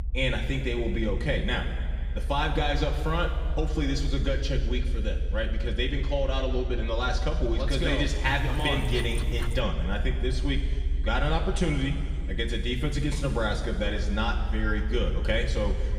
and I think they will be okay. Now, the five guys up front, Hopefully, this was a gut check week for them, right? Because they've been called out a little bit in the last couple of weeks because they just haven't been getting it done. And I think this week, you've got an opportunity against a defense against Nebraska that is not very good, okay? So